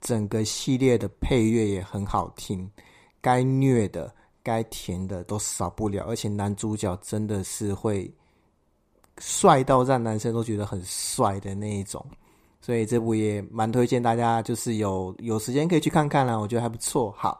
整个系列的配乐也很好听，该虐的、该甜的都少不了，而且男主角真的是会。帅到让男生都觉得很帅的那一种，所以这部也蛮推荐大家，就是有有时间可以去看看啦、啊，我觉得还不错。好